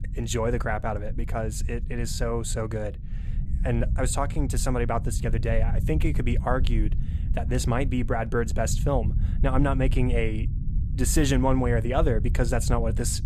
enjoy the crap out of it because it it is so so good. And I was talking to somebody about this the other day. I think it could be argued that this might be Brad Bird's best film. Now I'm not making a decision one way or the other because that's not what this